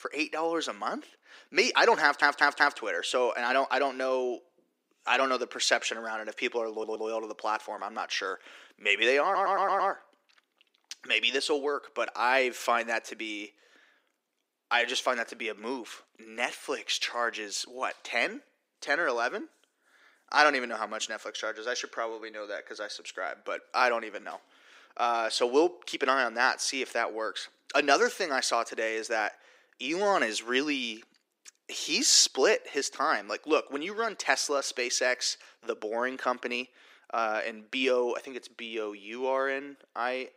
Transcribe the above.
for $8 a month? Me, I don't have Twitter. So, and I don't I don't know I don't know the perception around it if people are loyal to the platform. I'm not sure. Maybe they are maybe this will work but i find that to be i just find that to be a move netflix charges what 10 10 or 11 i don't even know how much netflix charges i should probably know that because i subscribe but i don't even know uh, so we'll keep an eye on that see if that works another thing i saw today is that elon is really he's split his time like look when you run tesla spacex the boring company Uh, And B O, I think it's B O U R N I